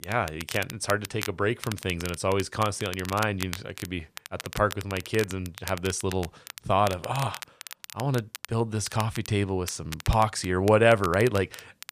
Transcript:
yeah, you can't. It's hard to take a break from things, and it's always constantly on your mind. You just, I could be at the park with my kids and have this little thought of, ah, oh, I want to build this coffee table with some epoxy or whatever, right? Like,